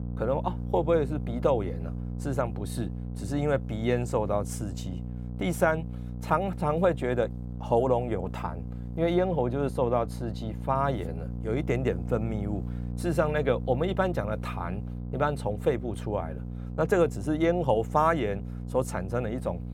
可能啊会不会是鼻窦炎呢？事实上不是，只是因为鼻咽受到刺激。第三，常常会觉得喉咙有痰，因为咽喉就是受到刺激发炎了，有一点点分泌物。事实上，那个我们一般讲的痰，一般从肺部出来了。那这个只是咽喉发炎所产生的一种